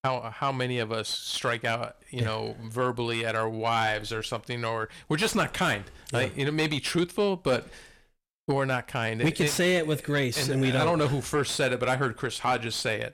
How how many of us strike out you yeah. know verbally at our wives or something or we're just not kind. Right. You yeah. know, maybe truthful, but who are not kind we can and, say it with grace and, and, and we don't. I don't know who first said it but i heard chris hodges say it